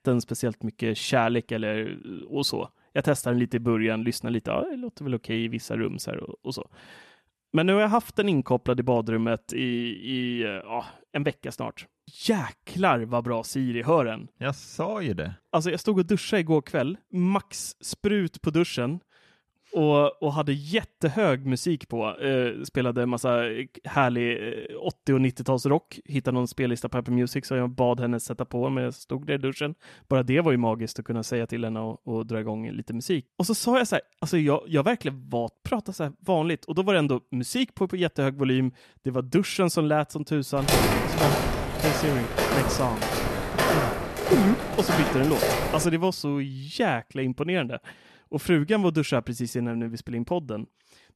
den speciellt mycket kärlek eller och så. Jag testar den lite i början, lyssnar lite. Ja, det låter väl okej i vissa rum och, och så. Men nu har jag haft den inkopplad i badrummet i, i uh, en vecka snart. Jäklar vad bra Siri hör en. Jag sa ju det. Alltså, jag stod och duschade igår kväll Max sprut på duschen och, och hade jättehög musik på. Eh, spelade en massa härlig 80 och 90-talsrock. Hittade någon spellista på Apple Music Så jag bad henne sätta på Men Jag stod där i duschen. Bara det var ju magiskt att kunna säga till henne och, och dra igång lite musik. Och så sa jag så här, alltså jag, jag verkligen var att prata så här vanligt och då var det ändå musik på, på jättehög volym. Det var duschen som lät som tusan och så bara Hey Siri, next song. Och, den bara, och så bytte den låt. Alltså, det var så jäkla imponerande. Och frugan var och precis innan vi spelade in podden.